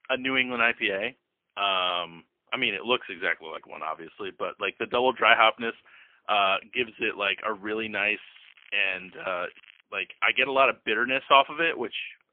a New England IPA um I mean it looks exactly like one obviously but like the double dry hopness uh, gives it like a really nice and uh, like I get a lot of bitterness off of it which